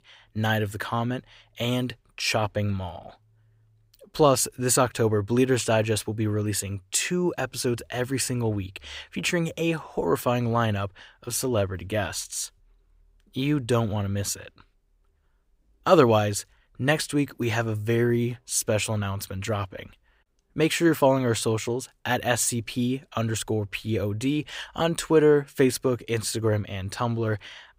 Night of the Comet, and Chopping Mall. Plus, this October, Bleeders Digest will be releasing two episodes every single week, featuring a horrifying lineup of celebrity guests. You don't want to miss it. Otherwise, next week we have a very special announcement dropping. Make sure you're following our socials at scp underscore pod on Twitter, Facebook, Instagram, and Tumblr.